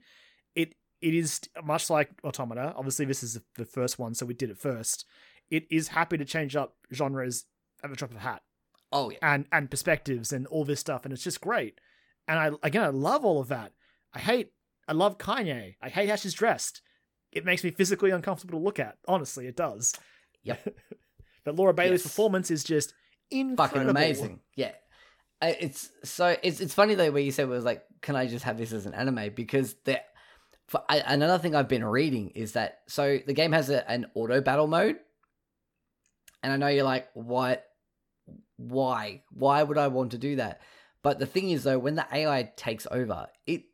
It, it is much like Automata. Obviously this is the first one. So we did it first. It is happy to change up genres at the drop of a hat. Oh, yeah. And, and perspectives and all this stuff. And it's just great. And I, again, I love all of that. I hate, I love Kanye. I hate how she's dressed. It makes me physically uncomfortable to look at. Honestly, it does. Yep. but Laura Bailey's yes. performance is just in Fucking amazing. Yeah. It's so, it's, it's funny though, where you said it was like, can I just have this as an anime? Because there, another thing I've been reading is that, so the game has a, an auto battle mode. And I know you're like, what? why why would i want to do that but the thing is though when the ai takes over it